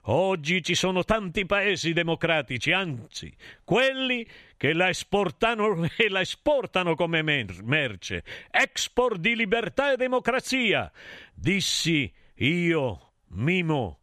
oggi ci sono tanti paesi democratici, anzi, quelli che la esportano e la esportano come mer- merce, export di libertà e democrazia. Dissi io, Mimo.